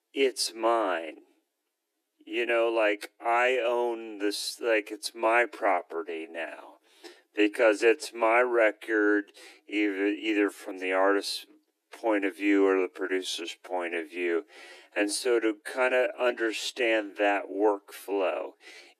it's mine. You know, like I own this, like it's my property now because it's my record, either from the artist's point of view or the producer's point of view. And so to kind of understand that workflow,